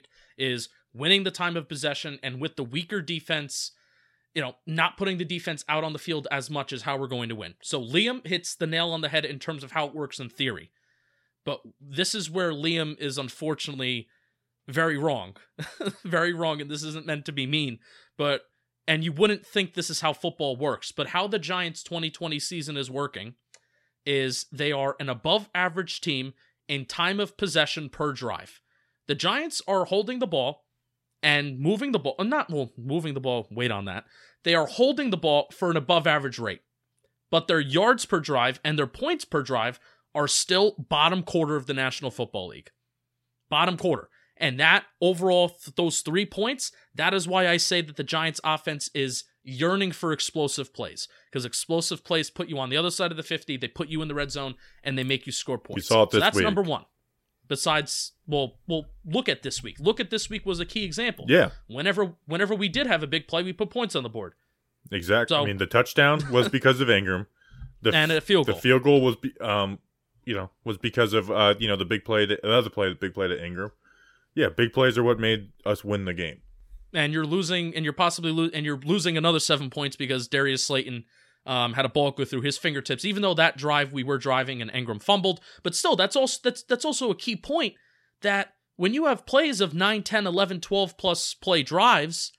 is winning the time of possession and with the weaker defense, you know, not putting the defense out on the field as much as how we're going to win. So Liam hits the nail on the head in terms of how it works in theory. But this is where Liam is unfortunately very wrong. very wrong. And this isn't meant to be mean. But, and you wouldn't think this is how football works. But how the Giants 2020 season is working. Is they are an above average team in time of possession per drive. The Giants are holding the ball and moving the ball, not well, moving the ball, wait on that. They are holding the ball for an above average rate, but their yards per drive and their points per drive are still bottom quarter of the National Football League. Bottom quarter. And that overall, th- those three points, that is why I say that the Giants' offense is. Yearning for explosive plays because explosive plays put you on the other side of the fifty. They put you in the red zone and they make you score points. You so That's week. number one. Besides, well, well, look at this week. Look at this week was a key example. Yeah. Whenever, whenever we did have a big play, we put points on the board. Exactly. So, I mean, the touchdown was because of Ingram. The and a field f- goal. The field goal was, be- um, you know, was because of uh, you know, the big play the to- other play, the big play to Ingram. Yeah, big plays are what made us win the game and you're losing and you're possibly lo- and you're losing another seven points because darius slayton um, had a ball go through his fingertips even though that drive we were driving and engram fumbled but still that's also that's, that's also a key point that when you have plays of nine ten eleven twelve plus play drives